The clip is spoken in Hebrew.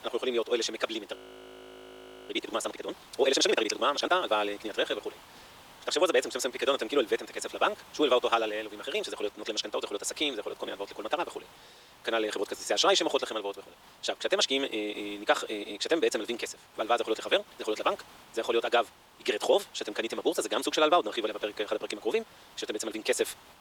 אנחנו יכולים להיות או אלה שמקבלים את הריבית, כדוגמה, שמנו פיקדון, או אלה שמשלמים את הריבית, לדוגמה, משכנתה, הלוואה לקניית רכב וכולי. תחשבו על זה בעצם, כשאתם שמים פיקדון, אתם כאילו הלוויתם את הכסף לבנק, שהוא הלווה אותו הלאה ללווים אחרים, שזה יכול להיות נוטלי משכנתאות, זה יכול להיות עסקים, זה יכול להיות כל מיני הלוואות לכל מטרה וכולי. כנ"ל חברות כסיסי אשראי שמוכרות לכם הלוואות וכולי. עכשיו, כשאתם משקיעים, ניקח, כשאתם בעצם מלווים כסף, והלוואה זה יכול להיות לחבר, זה יכול להיות לבנק, זה יכול להיות, אגב, אגרת חוב, שאתם קניתם בבורסה, זה גם סוג של הלוואה, עוד נר שאתם בעצם מלווים כסף